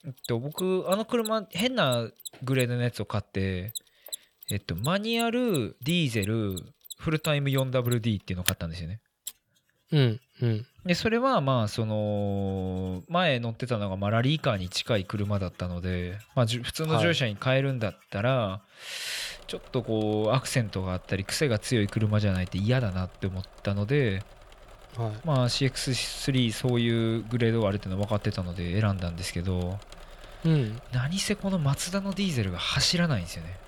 えっと、僕、あの車、変なグレードのやつを買って、えっと、マニュアル、ディーゼル、フルタイム 4WD っていうのを買ったんですよね。うん。うんで、それは、まあ、その、前乗ってたのが、マラリーカーに近い車だったので、まあ、普通の乗車に変えるんだったら、ちょっとこう、アクセントがあったり、癖が強い車じゃないって嫌だなって思ったので、はい、まあ、CX3、そういうグレードあるってのはの分かってたので選んだんですけど、うん。何せこのマツダのディーゼルが走らないんですよね